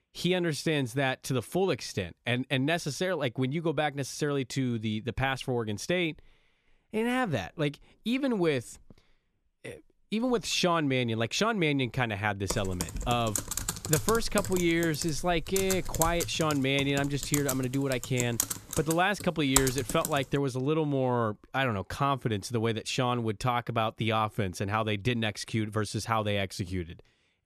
he understands that to the full extent. And and necessarily like when you go back necessarily to the the past for Oregon State and have that. Like even with even with Sean Mannion, like Sean Mannion kind of had this element of the first couple years is like eh, quiet Sean Mannion. I'm just here. I'm going to do what I can. But the last couple of years, it felt like there was a little more, I don't know, confidence in the way that Sean would talk about the offense and how they didn't execute versus how they executed.